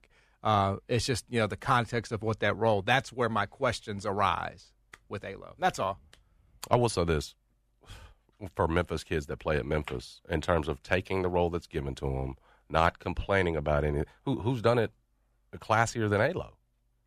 Uh, it's just you know the context of what that role. That's where my questions arise with ALO. That's all. I will say this for Memphis kids that play at Memphis in terms of taking the role that's given to them, not complaining about any. Who who's done it classier than ALO?